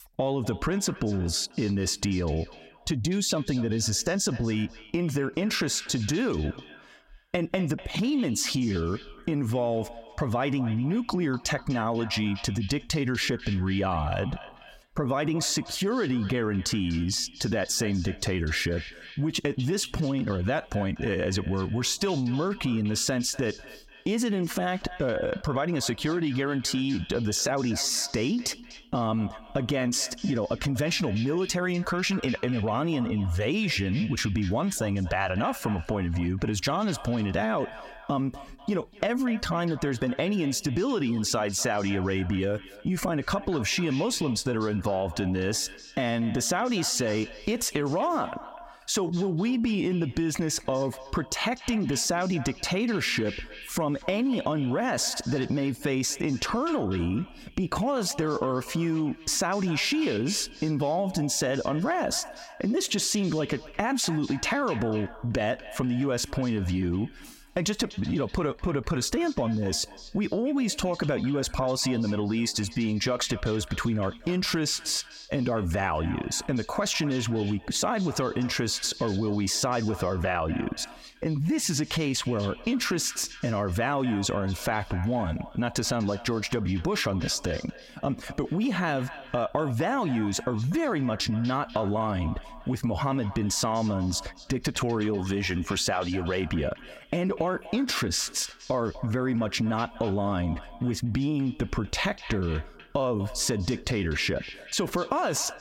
all of the principles in this deal to do something that is ostensibly in their interest to do, and, and the payments here involve providing nuclear technology to the dictatorship in Riyadh, providing security guarantees to that same dictatorship which at this point or at that point, as it were, we're still murky in the sense that is it in fact uh, providing a security guarantee of the Saudi state um, against you know a conventional military incursion in an Iranian invasion, which would be one thing and bad enough from a point of view. But as John has pointed out, um, you know, every time that there's been any instability inside Saudi Arabia, you find a couple of Shia Muslims that are involved in this, and the Saudis say it's Iran. So, will we be in the business of protecting the Saudi dictatorship from any unrest that it may face internally because there are a few Saudi Shias involved in said unrest? And this just seemed like an absolutely terrible bet from the US point of view. And just to you know, put a put a put a stamp on this, we always talk about US policy in the Middle East as being juxtaposed between our interests. And our values. And the question is, will we side with our interests or will we side with our values? And this is a case where our interests and our values are in fact one, not to sound like George W. Bush on this thing. Um, But we have, uh, our values are very much not aligned with Mohammed bin Salman's dictatorial vision for Saudi Arabia. And our interests are very much not aligned with being the protector of said dictatorship so for us